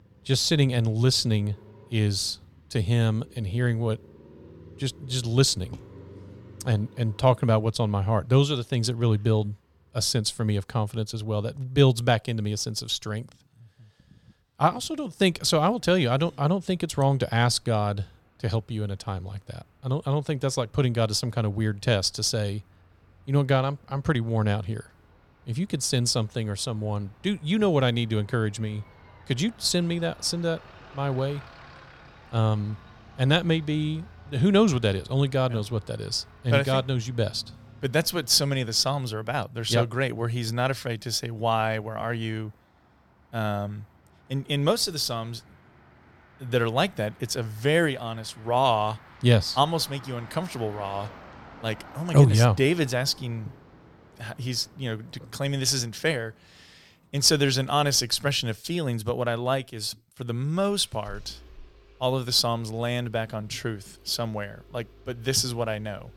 just sitting and listening is to him and hearing what just just listening and and talking about what's on my heart those are the things that really build a sense for me of confidence as well that builds back into me a sense of strength mm-hmm. I also don't think so I will tell you I don't I don't think it's wrong to ask God to help you in a time like that I don't I don't think that's like putting God to some kind of weird test to say you know god I'm, I'm pretty worn out here if you could send something or someone do you know what i need to encourage me could you send me that send that my way um, and that may be who knows what that is only god yep. knows what that is and god think, knows you best but that's what so many of the psalms are about they're so yep. great where he's not afraid to say why where are you in um, and, and most of the psalms that are like that it's a very honest raw yes almost make you uncomfortable raw like oh my goodness, oh, yeah. David's asking, he's you know claiming this isn't fair, and so there's an honest expression of feelings. But what I like is for the most part, all of the psalms land back on truth somewhere. Like, but this is what I know.